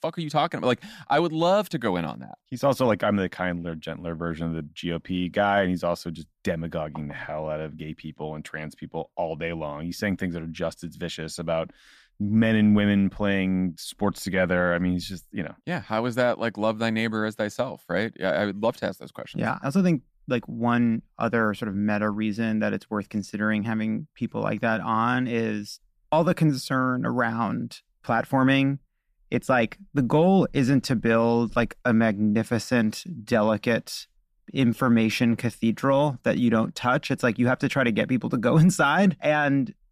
are you talking about? Like, I would love to go in on that. He's also like, I'm the kinder, gentler version of the GOP guy. And he's also just demagoguing the hell out of gay people and trans people all day long. He's saying things that are just as vicious about men and women playing sports together. I mean, he's just, you know. Yeah. How is that, like, love thy neighbor as thyself, right? Yeah. I would love to ask those questions. Yeah. I also think. Like one other sort of meta reason that it's worth considering having people like that on is all the concern around platforming. It's like the goal isn't to build like a magnificent, delicate information cathedral that you don't touch. It's like you have to try to get people to go inside. And